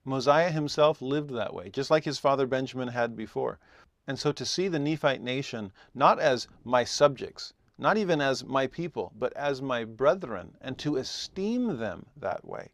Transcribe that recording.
Mosiah himself lived that way, just like his father Benjamin had before. And so to see the Nephite nation not as my subjects, not even as my people, but as my brethren, and to esteem them that way,